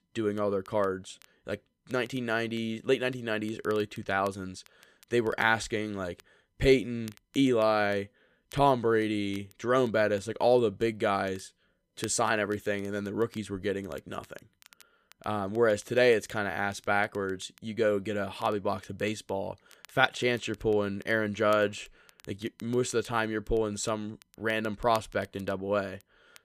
doing all their cards, like 1990s, late 1990s, early 2000s, they were asking like Peyton, Eli, Tom Brady, Jerome Bettis, like all the big guys to sign everything. And then the rookies were getting like nothing. Um, whereas today, it's kind of asked backwards. You go get a hobby box of baseball, fat chance you're pulling Aaron Judge. Like you, most of the time, you're pulling some random prospect in double A